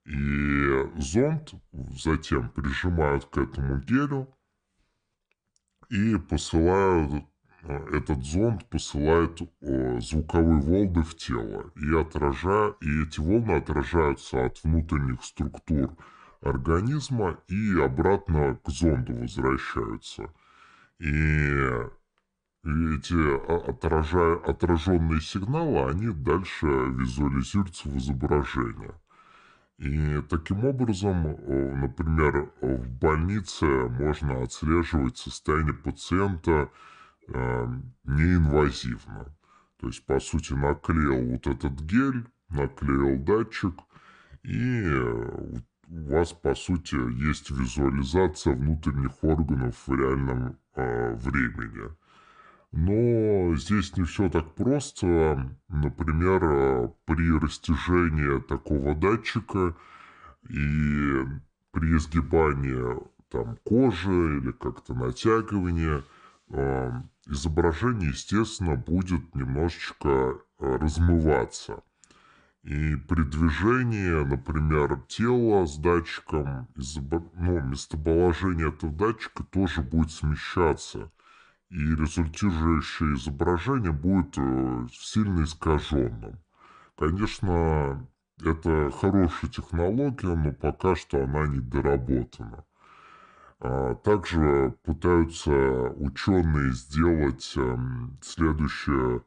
И зонд затем прижимают к этому гелю, и посылают, этот зонд посылает звуковые волны в тело. И, отража, и эти волны отражаются от внутренних структур организма и обратно к зонду возвращаются. И эти отража, отраженные сигналы, они дальше визуализируются в изображении. И таким образом, например, в больнице можно отслеживать состояние пациента неинвазивно. То есть, по сути, наклеил вот этот гель, наклеил датчик, и у вас, по сути, есть визуализация внутренних органов в реальном времени. Но здесь не все так просто. Например, при растяжении такого датчика и при изгибании там, кожи или как-то натягивании изображение, естественно, будет немножечко размываться. И при движении, например, тело с датчиком, изобр... ну, местоположение этого датчика тоже будет смещаться. И результирующее изображение будет сильно искаженным. Конечно, это хорошая технология, но пока что она не доработана. Также пытаются ученые сделать следующую